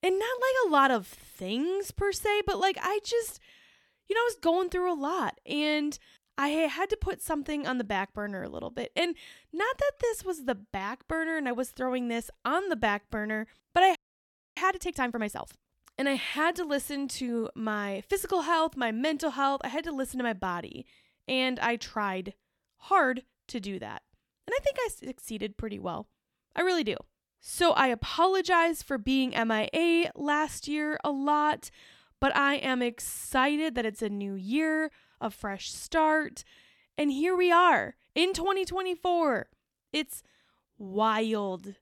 And not like a lot of things per se, but like I just, you know, I was going through a lot. And I had to put something on the back burner a little bit. And not that this was the back burner and I was throwing this on the back burner, but I had to take time for myself. And I had to listen to my physical health, my mental health. I had to listen to my body. And I tried hard to do that. And I think I succeeded pretty well. I really do. So I apologize for being MIA last year a lot, but I am excited that it's a new year. A fresh start. And here we are in 2024. It's wild